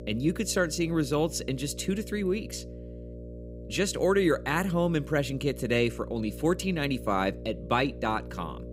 and you could start seeing results in just two to three weeks. Just order your at home impression kit today for only $14.95 at bite.com.